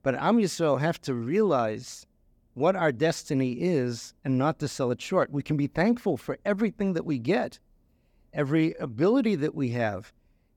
But Am Yisrael have to realize what our destiny is and not to sell it short. We can be thankful for everything that we get, every ability that we have,